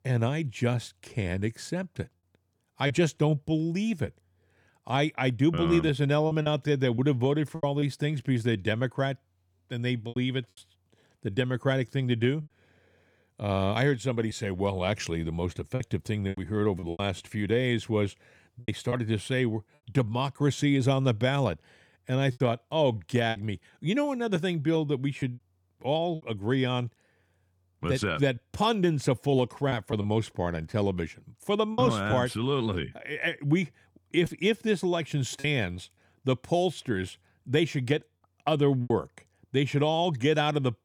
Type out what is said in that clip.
And I just can't accept it. I just don't believe it. I, I do uh-huh. believe there's an element out there that would have voted for all these things because they're Democrat and they believe it's the Democratic thing to do. Uh, I heard somebody say, well, actually, the most effective thing that we heard over the last few days was. They started to say democracy is on the ballot and I thought, oh gag me. you know another thing Bill that we should all agree on What's that, that? that pundits are full of crap for the most part on television for the most oh, part absolutely we, if, if this election stands, the pollsters they should get other work they should all get out of the,